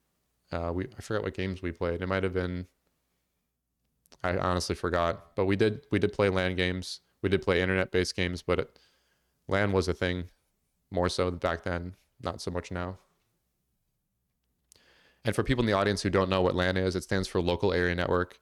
uh We I forgot what games we played. It might have been. I honestly forgot, but we did we did play LAN games. We did play internet-based games, but it, LAN was a thing more so back then, not so much now. And for people in the audience who don't know what LAN is, it stands for local area network.